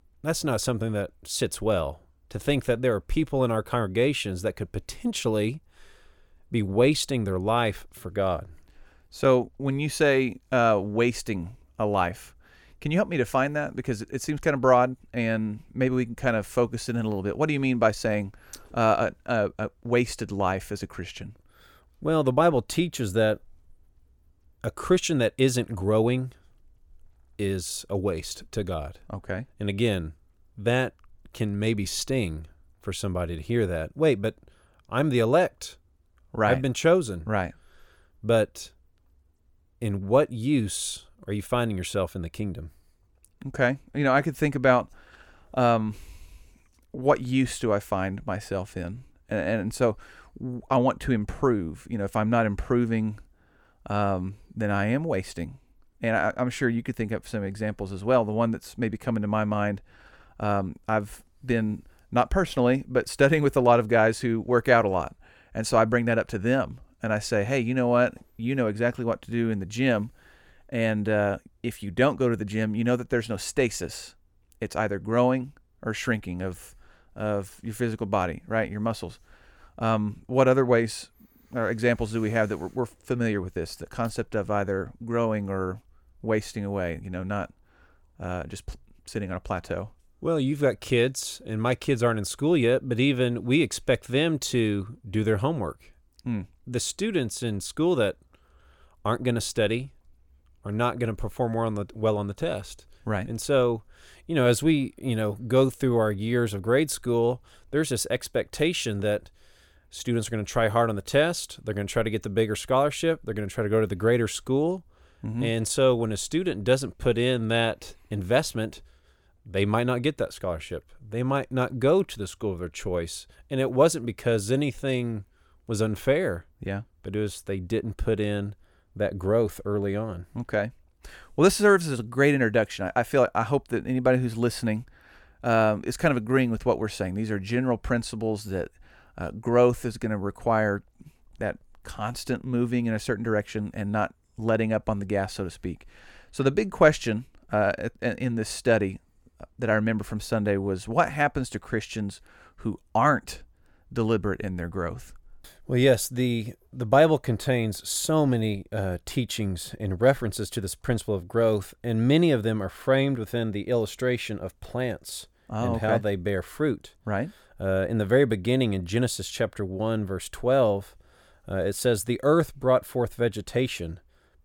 that's not something that sits well, to think that there are people in our congregations that could potentially be wasting their life for God. So when you say uh, wasting a life, can you help me define that? Because it seems kind of broad, and maybe we can kind of focus it in a little bit. What do you mean by saying uh, a, a wasted life as a Christian? Well, the Bible teaches that a Christian that isn't growing is a waste to God. Okay. And again, that can maybe sting for somebody to hear that. Wait, but I'm the elect. Right. I've been chosen. Right. But in what use? Are you finding yourself in the kingdom? Okay. You know, I could think about um, what use do I find myself in? And, and so I want to improve. You know, if I'm not improving, um, then I am wasting. And I, I'm sure you could think of some examples as well. The one that's maybe coming to my mind, um, I've been not personally, but studying with a lot of guys who work out a lot. And so I bring that up to them and I say, hey, you know what? You know exactly what to do in the gym. And uh, if you don't go to the gym, you know that there's no stasis. It's either growing or shrinking of, of your physical body, right? Your muscles. Um, what other ways or examples do we have that we're, we're familiar with this? The concept of either growing or wasting away, you know, not uh, just p- sitting on a plateau. Well, you've got kids, and my kids aren't in school yet, but even we expect them to do their homework. Hmm. The students in school that aren't going to study, are not going to perform well on, the, well on the test right and so you know as we you know go through our years of grade school there's this expectation that students are going to try hard on the test they're going to try to get the bigger scholarship they're going to try to go to the greater school mm-hmm. and so when a student doesn't put in that investment they might not get that scholarship they might not go to the school of their choice and it wasn't because anything was unfair yeah but it was they didn't put in that growth early on okay well this serves as a great introduction i, I feel i hope that anybody who's listening uh, is kind of agreeing with what we're saying these are general principles that uh, growth is going to require that constant moving in a certain direction and not letting up on the gas so to speak so the big question uh, in this study that i remember from sunday was what happens to christians who aren't deliberate in their growth well, yes, the the Bible contains so many uh, teachings and references to this principle of growth, and many of them are framed within the illustration of plants oh, and okay. how they bear fruit. Right. Uh, in the very beginning, in Genesis chapter one, verse twelve, uh, it says, "The earth brought forth vegetation,